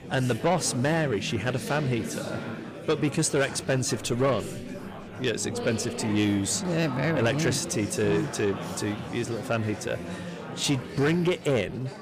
and the boss, mary, she had a fan heater. but because they're expensive to run, yeah, you know, it's expensive to use. Yeah, mary, electricity yeah. to, mm. to, to use a little fan heater. she'd bring it in.